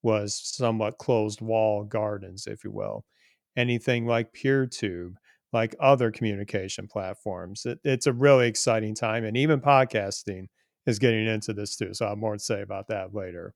was somewhat closed wall gardens, if you will. Anything like PeerTube, like other communication platforms. It, it's a really exciting time. And even podcasting is getting into this too. So I'll have more to say about that later.